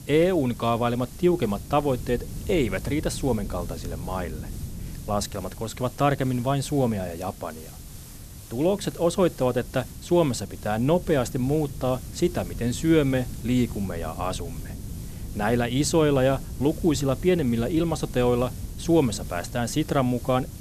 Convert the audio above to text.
EUn kaavailemat tiukemmat tavoitteet eivät riitä Suomen kaltaisille maille. Laskelmat koskevat tarkemmin vain Suomea ja Japania. Tulokset osoittavat, että Suomessa pitää nopeasti muuttaa sitä, miten syömme, liikumme ja asumme. Näillä isoilla ja lukuisilla pienemmillä ilmastoteoilla Suomessa päästään Sitran mukaan